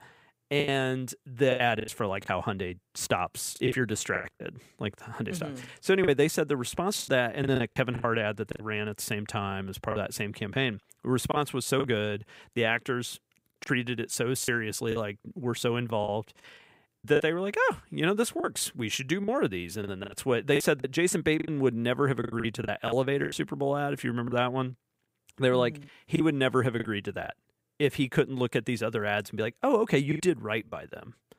and the ad is for like how Hyundai stops if you're distracted. Like the Hyundai mm-hmm. stop. So anyway, they said the response to that and then a Kevin Hart ad that they ran at the same time as part of that same campaign. The response was so good. The actors treated it so seriously, like were so involved, that they were like, Oh, you know, this works. We should do more of these. And then that's what they said that Jason Bateman would never have agreed to that elevator Super Bowl ad, if you remember that one. They were mm-hmm. like, he would never have agreed to that. If he couldn't look at these other ads and be like, "Oh, okay, you did right by them,"